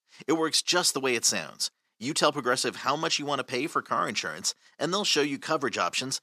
It works just the way it sounds. You tell Progressive how much you want to pay for car insurance, and they'll show you coverage options